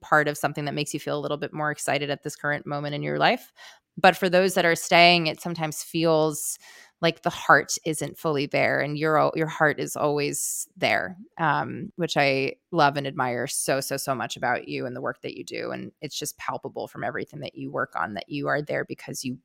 part of something that makes you feel a little bit more excited at this current moment in your life. But for those that are staying, it sometimes feels like the heart isn't fully there. And your your heart is always there, um, which I love and admire so so so much about you and the work that you do. And it's just palpable from everything that you work on that you are there because you.